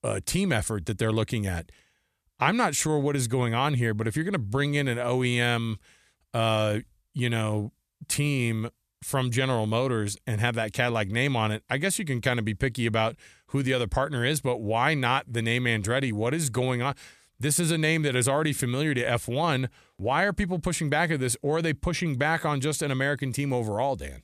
uh, team effort that they're looking at. I'm not sure what is going on here, but if you're going to bring in an OEM, uh, you know, team from General Motors and have that Cadillac name on it, I guess you can kind of be picky about who the other partner is. But why not the name Andretti? What is going on? This is a name that is already familiar to F1. Why are people pushing back at this, or are they pushing back on just an American team overall, Dan?